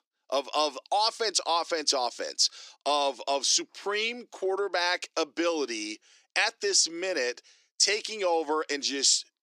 of of offense, offense, offense. Of of supreme quarterback ability at this minute, taking over and just